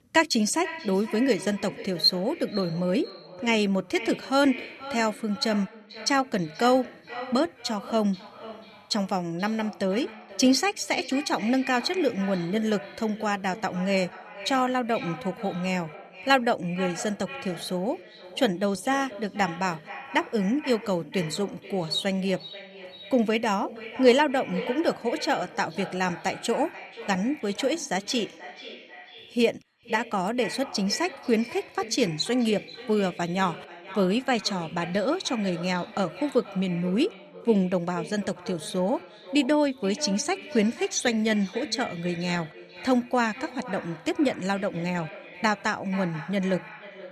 các chính sách đối với người dân tộc thiểu số được đổi mới, ngày một thiết thực hơn theo phương châm trao cần câu, bớt cho không. Trong vòng 5 năm tới, chính sách sẽ chú trọng nâng cao chất lượng nguồn nhân lực thông qua đào tạo nghề cho lao động thuộc hộ nghèo, lao động người dân tộc thiểu số, chuẩn đầu ra được đảm bảo đáp ứng yêu cầu tuyển dụng của doanh nghiệp. Cùng với đó, người lao động cũng được hỗ trợ tạo việc làm tại chỗ, gắn với chuỗi giá trị. Hiện đã có đề xuất chính sách khuyến khích phát triển doanh nghiệp vừa và nhỏ với vai trò bà đỡ cho người nghèo ở khu vực miền núi, vùng đồng bào dân tộc thiểu số, đi đôi với chính sách khuyến khích doanh nhân hỗ trợ người nghèo. Thông qua các hoạt động tiếp nhận lao động nghèo, đào tạo nguồn nhân lực.